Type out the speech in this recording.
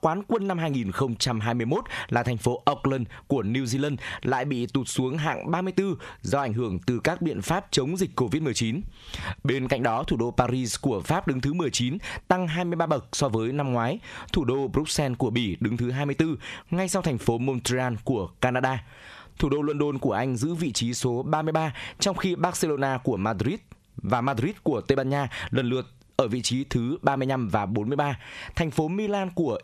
quán quân năm 2021 là thành phố Auckland của New Zealand lại bị tụt xuống hạng 34 do ảnh hưởng từ các biện pháp chống dịch COVID-19. Bên cạnh đó, thủ đô Paris của Pháp đứng thứ 19, tăng 23 bậc so với năm ngoái. Thủ đô Bruxelles của Bỉ đứng thứ 24, ngay sau thành phố Montreal của Canada. Thủ đô London của Anh giữ vị trí số 33, trong khi Barcelona của Madrid và Madrid của Tây Ban Nha lần lượt ở vị trí thứ 35 và 43. Thành phố Milan của